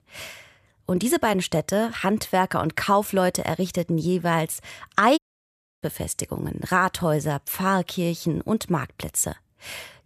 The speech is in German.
Und diese beiden Städte, Handwerker und Kaufleute, errichteten jeweils eigene Stadtbefestigungen, Rathäuser, Pfarrkirchen und Marktplätze.